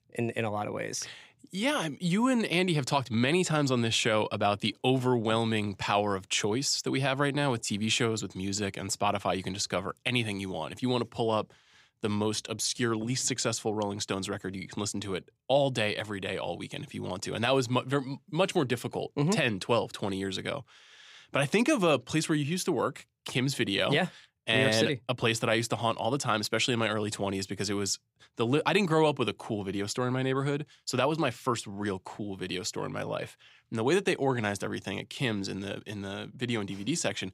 In in a lot of ways. Yeah, you and Andy have talked many times on this show about the overwhelming power of choice that we have right now with TV shows, with music and Spotify. You can discover anything you want. If you want to pull up the most obscure, least successful Rolling Stones record, you can listen to it all day, every day, all weekend if you want to. And that was much more difficult mm-hmm. 10, 12, 20 years ago. But I think of a place where you used to work, Kim's Video. Yeah. And a place that I used to haunt all the time, especially in my early twenties, because it was the—I li- didn't grow up with a cool video store in my neighborhood, so that was my first real cool video store in my life. And the way that they organized everything at Kim's in the in the video and DVD section